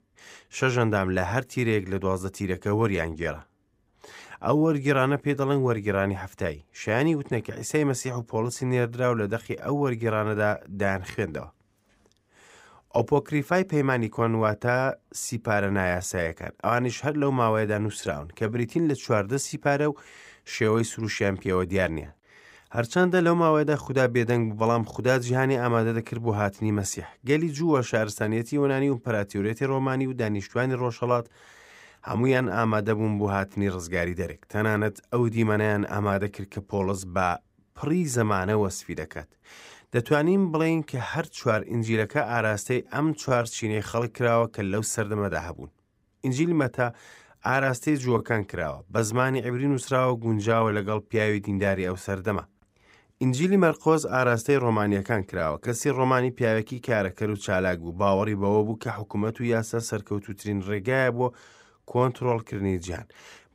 شەژەنداام لە هەر تیرێک لە دوازە تیرەکە وەرییان گێرە. ئەو وەرگرانە پێدەڵنگ وەرگرانانی هەفتای شانی وتنەکەکە ئیسی مەسیە و پۆلیسی نێردرا و لە دەخی ئەو وەرگێرانەدا دانخندندا. ئۆپۆکریفای پەیمانانی کۆنووا تا سیپارە نایاساییەکانن، ئەونیش هەر لەو ماوەیەدا نووسراون کە بریتین لە چواردە سیپارە و شێوەی سروشیانمپەوە دیار نیە. هەرچنددە لەو ماویدا خوددا بێدەنگ بەڵام خوددا جیهانی ئامادەکرد بۆ هاتنی مەسیەح. گەلی جوووە شارەزانەتی و ننی و پراتیورێتی ڕمانی و دانیشتانی ڕۆژەڵات هەمویان ئامادەبووم بۆ هاتنی ڕزگاری دەرەێک تەنانەت ئەو دیمانەیان ئامادە کرد کە پۆلس با پری زەمانەەوەصفید دەکات. دەتوانین بڵین کە هەر چوار ئنجیرەکە ئاراستەی ئەم چوارچینەی خەک کراوە کە لەو سەردەمەدابوون. ئنجیل مەتا ئاراستەی جووەکان کراوە بە زمانی ئەبرین نووسراوە گوجاوە لەگەڵ پیاوی دیینداری ئەو سەردەما. ئینجیلی مخۆز ئاراستەی ڕۆمانیەکان کراوە کەسی ڕۆمانی پیاوێکی کارەکەر و چالاگو و باوەڕی بەوە بوو کە حکوومەت و یاسە سەرکەوتوترین ڕێگایە بۆ کۆنتترۆلکردنیجییان.